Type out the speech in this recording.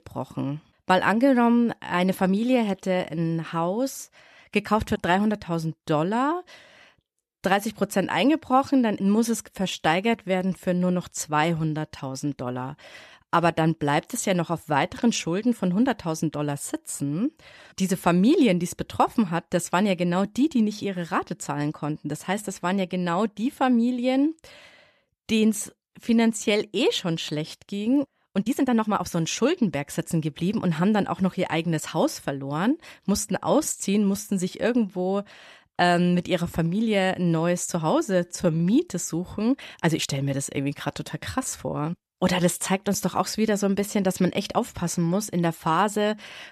Weil angenommen, eine Familie hätte ein Haus gekauft für 300.000 Dollar, 30% Prozent eingebrochen, dann muss es versteigert werden für nur noch 200.000 Dollar. Aber dann bleibt es ja noch auf weiteren Schulden von 100.000 Dollar sitzen. Diese Familien, die es betroffen hat, das waren ja genau die, die nicht ihre Rate zahlen konnten. Das heißt, das waren ja genau die Familien, denen es finanziell eh schon schlecht ging. Und die sind dann nochmal auf so einen Schuldenberg sitzen geblieben und haben dann auch noch ihr eigenes Haus verloren, mussten ausziehen, mussten sich irgendwo ähm, mit ihrer Familie ein neues Zuhause zur Miete suchen. Also ich stelle mir das irgendwie gerade total krass vor. Oder das zeigt uns doch auch wieder so ein bisschen, dass man echt aufpassen muss in der Phase,